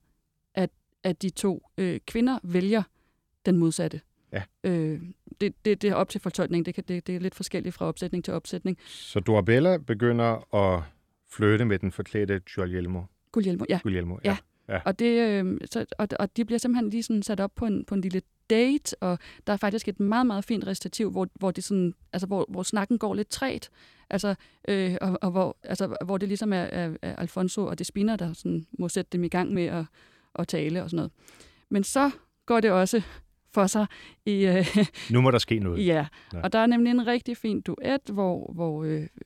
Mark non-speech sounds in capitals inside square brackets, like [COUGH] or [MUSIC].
at, at de to øh, kvinder vælger den modsatte. Ja. Øh, det, det, det er op til fortolkning. Det, kan, det, det er lidt forskelligt fra opsætning til opsætning. Så du begynder at flytte med den forklædte Giulielmo. Giulielmo, ja. Guglielmo, ja. ja. Ja. Og det øh, så, og, og de bliver simpelthen lige sådan sat op på en på en lille date og der er faktisk et meget meget fint recitativ, hvor hvor det sådan altså hvor, hvor snakken går lidt træt. Altså øh, og, og hvor, altså, hvor det ligesom er, er Alfonso og det Despina der sådan må sætte dem i gang med at, at tale og sådan noget. Men så går det også for sig i øh, [LAUGHS] Nu må der ske noget. Ja. Nej. Og der er nemlig en rigtig fin duet hvor hvor øh,